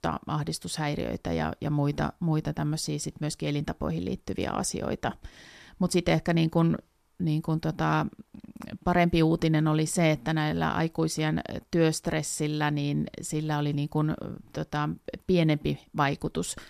ahdistushäiriöitä ja, ja muita, muita, tämmöisiä sit myöskin elintapoihin liittyviä asioita. Mutta sitten ehkä niin kun, niin kun tota, parempi uutinen oli se, että näillä aikuisien työstressillä niin sillä oli niin kun, tota, pienempi vaikutus